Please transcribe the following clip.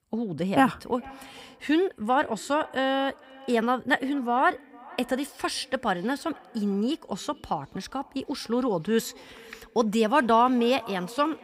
og hodet hevet. Ja. Hun, uh, hun var et av de første parene som inngikk partnerskap i Oslo rådhus. Og det var da med en som,